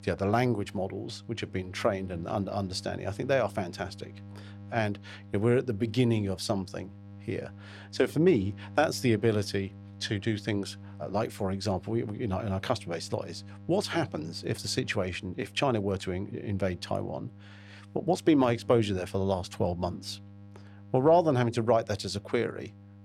yeah, the language models which have been trained and understanding, I think they are fantastic, and you know, we're at the beginning of something here. So for me, that's the ability to do things like, for example, in our, in our customer base, lot is what happens if the situation if China were to in, invade Taiwan. What's been my exposure there for the last twelve months? Well, rather than having to write that as a query,